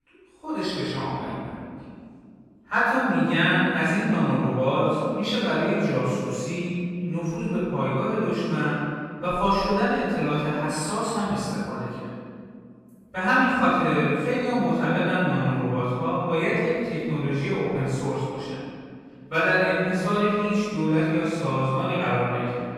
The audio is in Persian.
خودش بشه عامل مرگ حتی میگن از این نانو میشه برای جاسوسی نفوذ به پایگاه دشمن و فاش شدن اطلاعات حساس هم استفاده کرد به همین خاطر خیلیا ها معتقدن نانو روبات ها باید یک تکنولوژی اوپن سورس باشن و در انحصار هیچ دولت یا سازمانی قرار نگیرن.